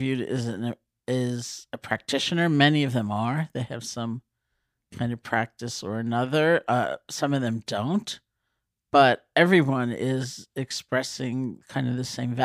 is, an, is a practitioner. Many of them are. They have some kind of practice or another. Uh, some of them don't but everyone is expressing kind of the same